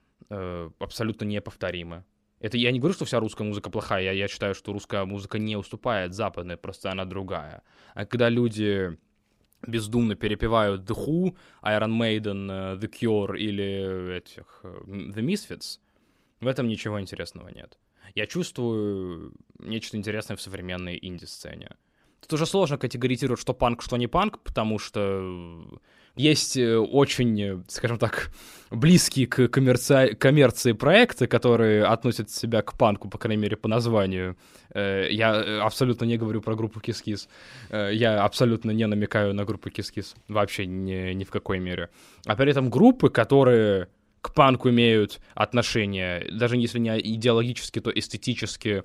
э, абсолютно неповторимы. Это, я не говорю, что вся русская музыка плохая. Я, я считаю, что русская музыка не уступает западной. Просто она другая. А когда люди бездумно перепевают The Who, Iron Maiden, The Cure или этих, The Misfits, в этом ничего интересного нет. Я чувствую нечто интересное в современной инди-сцене. Тут уже сложно категоризировать, что панк, что не панк, потому что есть очень, скажем так, близкие к коммерци... коммерции проекты, которые относят себя к панку, по крайней мере, по названию. Я абсолютно не говорю про группу Кискиз. Я абсолютно не намекаю на группу Кискис. Вообще ни... ни в какой мере. А при этом группы, которые к панку имеют отношение, даже если не идеологически, то эстетически